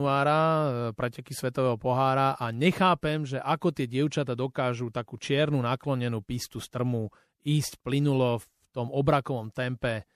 preteky Svetového pohára. A nechápem, že ako tie dievčata dokážu takú čiernu naklonenú pistu strmu ísť plynulo v tom obrakovom tempe